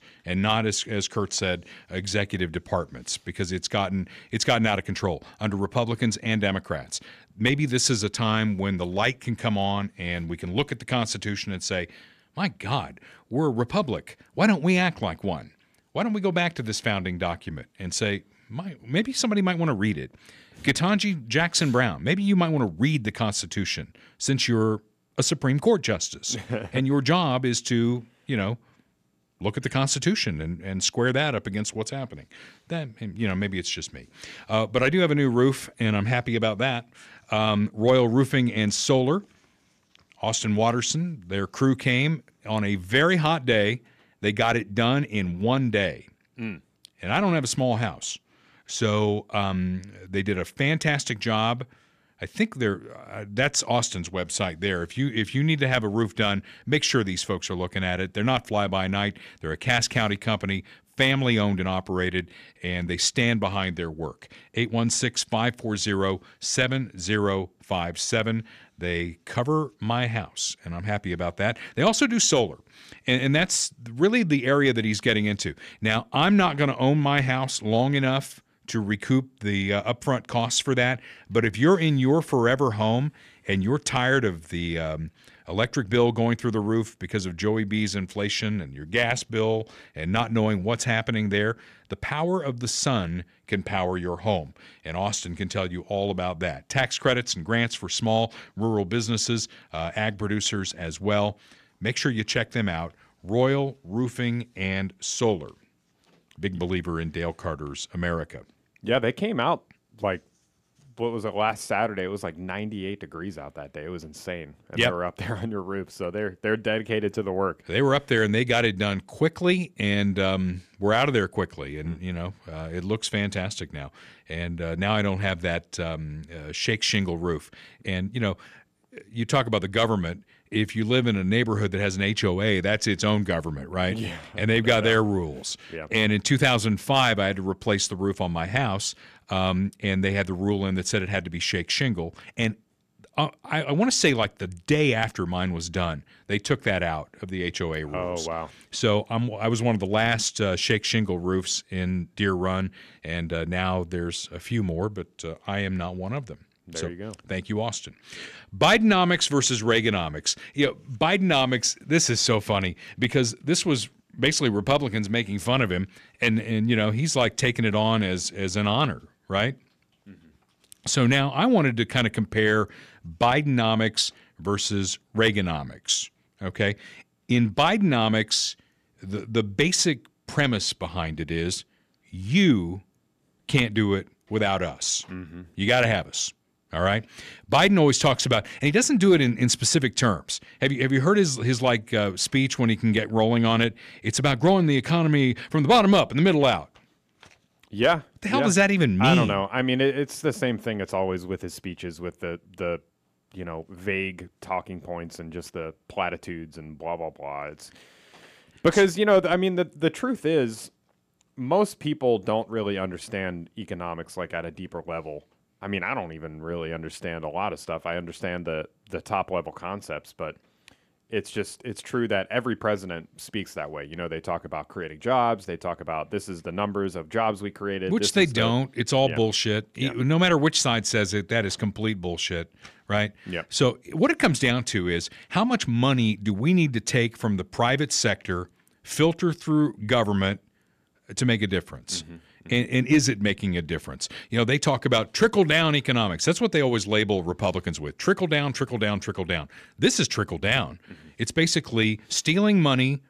and not as, as kurt said executive departments because it's gotten it's gotten out of control under republicans and democrats maybe this is a time when the light can come on and we can look at the constitution and say my god we're a republic why don't we act like one why don't we go back to this founding document and say my, maybe somebody might want to read it gitanji jackson brown maybe you might want to read the constitution since you're a Supreme Court justice. and your job is to, you know, look at the Constitution and, and square that up against what's happening. Then, you know, maybe it's just me. Uh, but I do have a new roof and I'm happy about that. Um, Royal Roofing and Solar, Austin Waterson. their crew came on a very hot day. They got it done in one day. Mm. And I don't have a small house. So um, they did a fantastic job. I think uh, that's Austin's website there. If you if you need to have a roof done, make sure these folks are looking at it. They're not fly by night. They're a Cass County company, family owned and operated, and they stand behind their work. 816 540 7057. They cover my house, and I'm happy about that. They also do solar, and, and that's really the area that he's getting into. Now, I'm not going to own my house long enough. To recoup the uh, upfront costs for that. But if you're in your forever home and you're tired of the um, electric bill going through the roof because of Joey B's inflation and your gas bill and not knowing what's happening there, the power of the sun can power your home. And Austin can tell you all about that. Tax credits and grants for small rural businesses, uh, ag producers as well. Make sure you check them out. Royal Roofing and Solar. Big believer in Dale Carter's America. Yeah, they came out like what was it last Saturday? It was like ninety-eight degrees out that day. It was insane, and yep. they were up there on your roof. So they're they're dedicated to the work. They were up there and they got it done quickly, and um, we're out of there quickly. And you know, uh, it looks fantastic now. And uh, now I don't have that um, uh, shake shingle roof. And you know. You talk about the government. If you live in a neighborhood that has an HOA, that's its own government, right? Yeah. And they've got their rules. Yeah. And in 2005, I had to replace the roof on my house, um, and they had the rule in that said it had to be shake shingle. And I, I want to say, like the day after mine was done, they took that out of the HOA rules. Oh, wow. So I'm, I was one of the last uh, shake shingle roofs in Deer Run, and uh, now there's a few more, but uh, I am not one of them there so, you go. thank you, austin. bidenomics versus reaganomics. yeah, you know, bidenomics, this is so funny because this was basically republicans making fun of him. and, and you know, he's like taking it on as, as an honor, right? Mm-hmm. so now i wanted to kind of compare bidenomics versus reaganomics. okay, in bidenomics, the, the basic premise behind it is you can't do it without us. Mm-hmm. you got to have us. All right, Biden always talks about, and he doesn't do it in, in specific terms. Have you have you heard his his like uh, speech when he can get rolling on it? It's about growing the economy from the bottom up and the middle out. Yeah, what the yeah. hell does that even mean? I don't know. I mean, it, it's the same thing. It's always with his speeches with the the you know vague talking points and just the platitudes and blah blah blah. It's because you know, I mean, the the truth is most people don't really understand economics like at a deeper level. I mean, I don't even really understand a lot of stuff. I understand the, the top level concepts, but it's just, it's true that every president speaks that way. You know, they talk about creating jobs. They talk about this is the numbers of jobs we created. Which they the- don't. It's all yeah. bullshit. Yeah. No matter which side says it, that is complete bullshit. Right. Yeah. So what it comes down to is how much money do we need to take from the private sector, filter through government, to make a difference? Mm-hmm. And, and is it making a difference? You know, they talk about trickle down economics. That's what they always label Republicans with trickle down, trickle down, trickle down. This is trickle down. Mm-hmm. It's basically stealing money